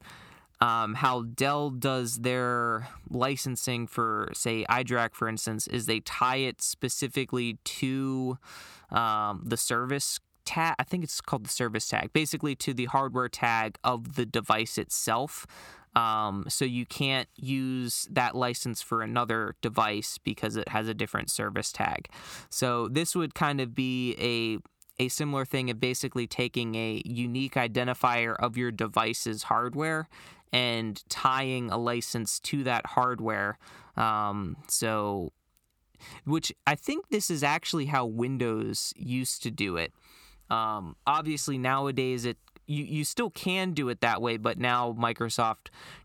um, how Dell does their licensing for, say, iDRAC, for instance, is they tie it specifically to um, the service tag. I think it's called the service tag, basically, to the hardware tag of the device itself. Um, so you can't use that license for another device because it has a different service tag so this would kind of be a a similar thing of basically taking a unique identifier of your device's hardware and tying a license to that hardware um, so which I think this is actually how Windows used to do it um, obviously nowadays it you, you still can do it that way, but now Microsoft